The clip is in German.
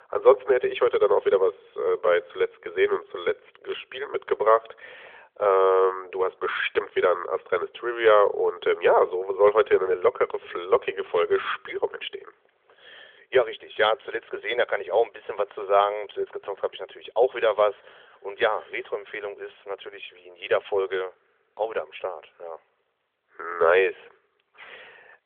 Ansonsten hätte ich heute dann auch wieder was äh, bei zuletzt gesehen und zuletzt gespielt mitgebracht. Ähm, du hast bestimmt wieder ein astreines Trivia und ähm, ja, so soll heute in eine lockere, flockige Folge Spielraum entstehen. Ja, richtig. Ja, zuletzt gesehen, da kann ich auch ein bisschen was zu sagen. Zuletzt gezockt habe ich natürlich auch wieder was. Und ja, Retro-Empfehlung ist natürlich wie in jeder Folge auch wieder am Start, ja. Nice.